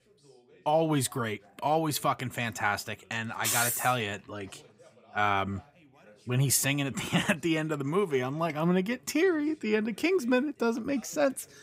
always great, always fucking fantastic. And I gotta tell you, like um, when he's singing at the end, at the end of the movie, I'm like, I'm gonna get teary at the end of Kingsman. It doesn't make sense.